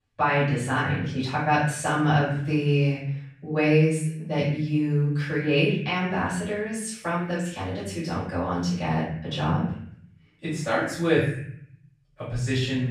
by design. Can you talk about some of the ways that you create ambassadors from those candidates who don't go on to get a job? It starts with a position